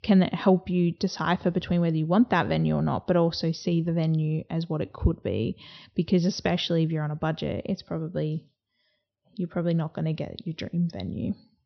can it help you decipher between whether you want that venue or not but also see the venue as what it could be because especially if you're on a budget it's probably you're probably not going to get your dream venue